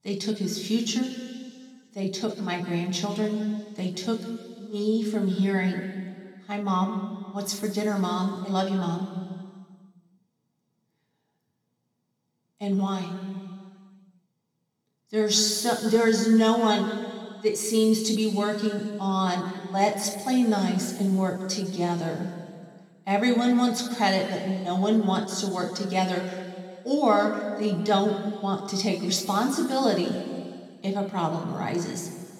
They took his future. They took my grandchildren. They took me from hearing, "Hi mom, what's for dinner mom? I love you mom." And why? There's so there's no one that seems to be working on let's play nice and work together. Everyone wants credit, but no one wants to work together, or they don't want to take responsibility if a problem arises.